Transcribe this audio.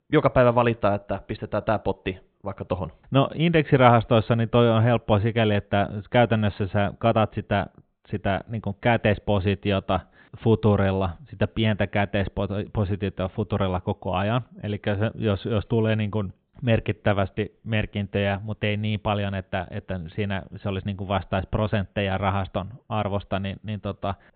joka päivä valittaa, että pistetään tämä potti vaikka tuohon. No indeksirahastoissa, niin toi on helppoa sikäli, että käytännössä sä katat sitä, sitä niin käteispositiota futurilla, sitä pientä käteispositiota futurilla koko ajan. Eli jos, jos tulee niin kuin merkittävästi merkintöjä, mutta ei niin paljon, että, että siinä se olisi niin vastaisprosentteja rahaston arvosta, niin, niin tota,